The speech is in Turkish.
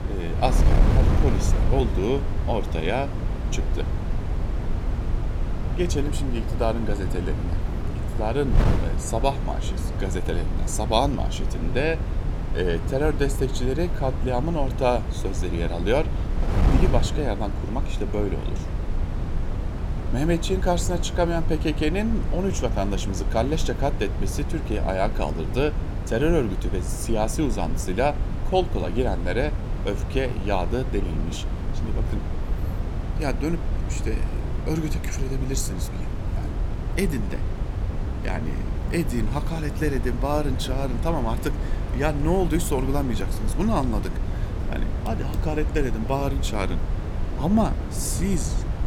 e, askerler, polisler olduğu ortaya çıktı. Geçelim şimdi iktidarın gazetelerine. İktidarın e, Sabah Manşet gazetelerinden sabahın Manşetinde e, terör destekçileri katliamın orta sözleri yer alıyor. Bakın dili başka yerden kurmak işte böyle olur. Mehmetçiğin karşısına çıkamayan PKK'nın 13 vatandaşımızı kalleşçe katletmesi Türkiye'ye ayağa kaldırdı. Terör örgütü ve siyasi uzantısıyla kol kola girenlere öfke yağdı denilmiş. Şimdi bakın ya dönüp işte örgüte küfür edebilirsiniz bir ya. Yani edin de yani edin hakaretler edin bağırın çağırın tamam artık ya ne olduysa sorgulanmayacaksınız bunu anladık. Yani hadi hakaretler edin bağırın çağırın ama siz